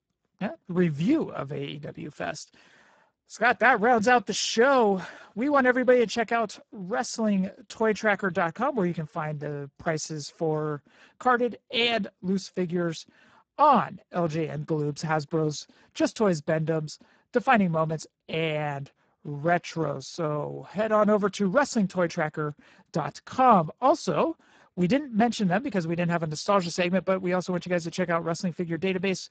review of AEW Fest. Scott, that rounds out the show. We want everybody to check out WrestlingToyTracker.com, where you can find the prices for carded and loose figures on LJ and Gloobs, Hasbros, Just Toys, Bendoms, Defining Moments, and Retro. So head on over to WrestlingToyTracker.com. Also, we didn't mention them because we didn't have a nostalgia segment, but we also want you guys to check out Wrestling Figure Database,